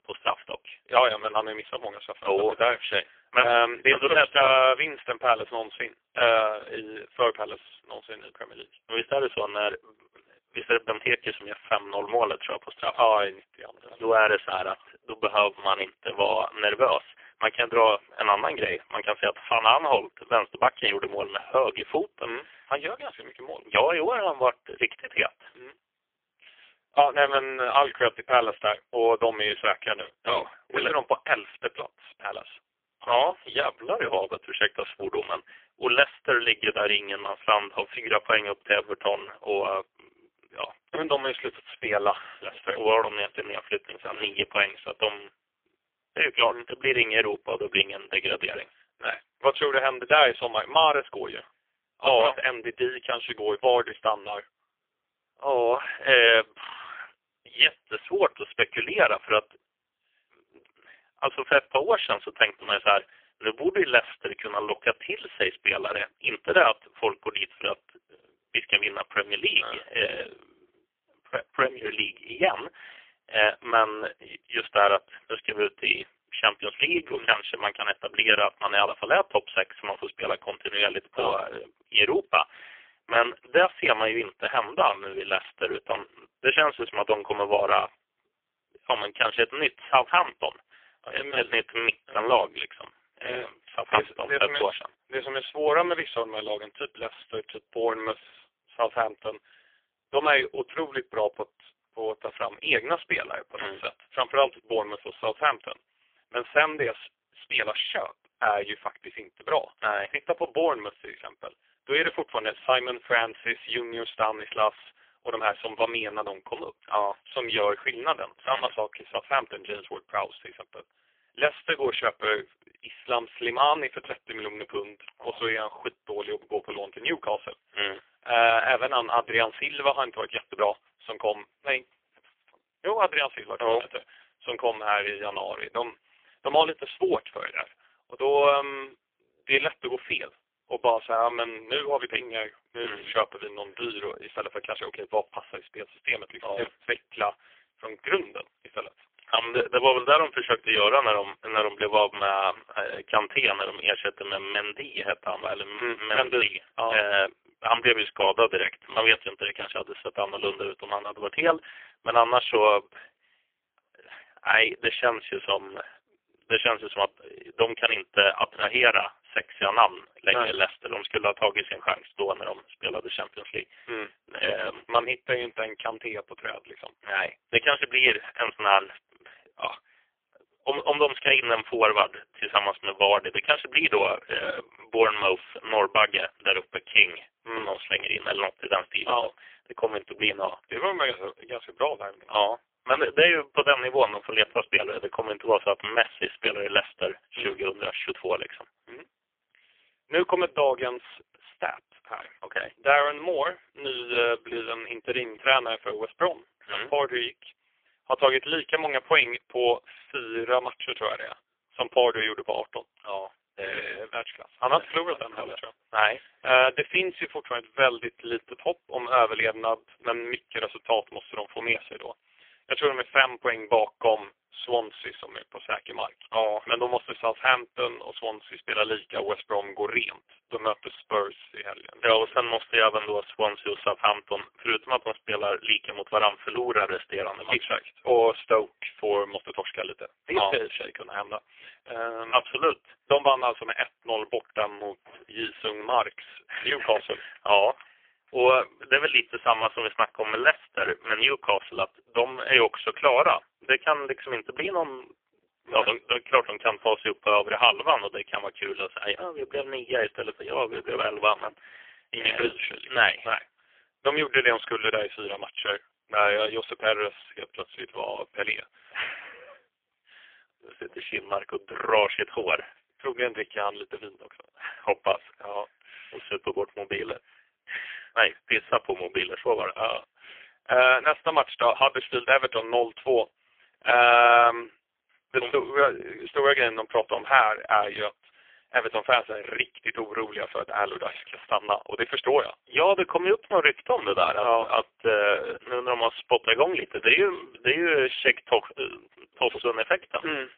På straff dock. Ja, men han har ju missat många straffar. Oh, det där... och men, um, det men är den största man... vinsten Palace någonsin, uh, i, för Palace någonsin i Premier League. Men visst är det så? När, visst är det Benteke som gör 5-0 målet Tror jag på straff? Ja, i 92. Då är det så här att då behöver man inte vara nervös. Man kan dra en annan grej. Man kan säga att han hållt, vänsterbacken, gjorde mål med högerfoten. Mm. Han gör ganska mycket mål. Ja, i år har han varit riktigt het. Mm. Ja, ah, nej men Alcred till Palace där, och de är ju säkra nu. Ja. Men, nu är de på elfte plats, Palace. Ja, jävlar i havet, ursäkta svordomen. Och Leicester ligger ju där i ingenmansland, har fyra poäng upp till Everton och, ja. Men de har ju slutat spela, Leicester. Och var de ner till nedflyttning sen, mm. nio poäng. Så att de, det är ju klart, mm. det blir ingen Europa och det blir ingen degradering. Nej, vad tror du händer där i sommar? Mares går ju. Jag ja. tror att NDD kanske går, var du stannar. Ja, oh, eh, jättesvårt att spekulera för att, alltså för ett par år sedan så tänkte man ju så här, nu borde ju Leicester kunna locka till sig spelare, inte det att folk går dit för att vi ska vinna Premier League mm. eh, pre- Premier League igen, eh, men just det här att nu ska vi ut i Champions League mm. och kanske man kan etablera att man i alla fall är topp 6 så man får spela kontinuerligt på i mm. eh, Europa. Men där ser man ju inte hända nu i Leicester, utan det känns ju som att de kommer vara, ja men kanske ett nytt Southampton. Ja, men... Ett nytt mittenlag liksom. Mm. Southampton det är, det är för ett, ett är, år sedan. Det som är svåra med vissa av de här lagen, typ Leicester, typ Bournemouth, Southampton. De är ju otroligt bra på, t- på att ta fram egna spelare på något mm. sätt. Framförallt Bournemouth och Southampton. Men sen deras spelarköp är ju faktiskt inte bra. Nej. Titta på Bournemouth till exempel. Då är det fortfarande Simon Francis, Junior Stanislas och de här som var menar de kom upp. Ja. Som gör skillnaden. Samma mm. sak i Southampton, James Ward Prowse till exempel. Leicester går och köper Islam Slimani för 30 miljoner pund. Oh. Och så är han dålig och går på lån till Newcastle. Mm. Även han, Adrian Silva har inte varit jättebra. Som kom, nej. Jo, Adrian Silva tror jag oh. heter. Som kom här i januari. De, de har lite svårt för det där. Och då, det är lätt att gå fel. Och bara så här, ja, men nu har vi pengar, nu mm. köper vi någon dyr och, istället för att kanske, okej, okay, vad passar i spelsystemet? Liksom ja. Utveckla från grunden istället. Ja, det, det var väl där de försökte göra när de, när de blev av med eh, Kanté, när de ersatte med Mendy, hette han Eller M- mm. Mendy. Ja. Eh, han blev ju skadad direkt. Man vet ju inte, det kanske hade sett annorlunda ut om han hade varit hel. Men annars så, nej, eh, det känns ju som, det känns ju som att de kan inte attrahera sexiga namn längre, i Leicester. De skulle ha tagit sin chans då när de spelade Champions League. Mm. Man hittar ju inte en Kanté på träd liksom. Nej, det kanske blir en sån här, ja, om, om de ska in en forward tillsammans med Vardy. Det kanske blir då eh, Bournemouth, norrbagge, där uppe, King, som mm. de slänger in eller något i den stilen. Ja. De, det kommer inte bli något. Det var en ganska, ganska bra värvning. Ja. Men det är ju på den nivån de får leta mm. spelare. Det kommer inte vara så att Messi spelar i Leicester 2022 mm. liksom. Mm. Nu kommer dagens stat här. Okay. Darren Moore, nybliven uh, interimtränare för West Brom, sen mm. Pardew gick, har tagit lika många poäng på fyra matcher, tror jag det är, som Pardew gjorde på 18. Ja, det I, är världsklass. Han har inte förlorat den kalvet. heller tror jag. Nej. Uh, det finns ju fortfarande ett väldigt litet hopp om överlevnad, men mycket resultat måste de få med sig då. Jag tror de är fem poäng bakom Swansea som är på säker mark. Ja. Men då måste Southampton och Swansea spela lika och West Brom går rent. De möter Spurs i helgen. Liksom. Ja och sen måste ju även då Swansea och Southampton, förutom att de spelar lika mot varandra, förlora resterande matcher. Exakt, och Stoke får, måste torska lite. Det ja. ser i och för sig kunna hända. Um, Absolut. De vann alltså med 1-0 borta mot Jisung Marks Newcastle. ja. Och det är väl lite samma som vi snackade om med Leicester, men Newcastle, att de är ju också klara. Det kan liksom inte bli någon... Nej. Ja, är de, de, klart de kan ta sig upp över halvan och det kan vara kul att säga, ja, vi blev nia istället för ja, vi blev elva, men... Ingen äh, bryr sig liksom. Nej. nej. De gjorde det de skulle där i fyra matcher, när naja, mm. Josep Perres helt plötsligt var Pelé. Nu sitter mm. Kinmark och drar sitt hår. Troligen dricker han lite vin också. Hoppas. Ja. Och superbort mobiler. Nej, pissa på mobiler, så var det. Ja. Uh, nästa match då, Huddersfield-Everton 0-2. Det stora grejen de pratar om här är ju att Everton-fans är riktigt oroliga för att Allordeys ska stanna och det förstår jag. Ja, det kom ju upp någon rykte om det där. Att, ja. att Nu när de har spottat igång lite, det är ju, ju check tosson effekten mm.